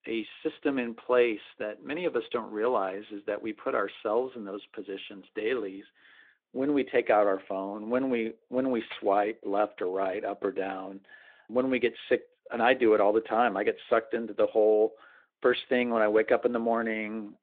a system in place that many of us don't realize is that we put ourselves in those positions daily when we take out our phone, when we, when we swipe left or right, up or down, when we get sick. And I do it all the time. I get sucked into the whole first thing when I wake up in the morning,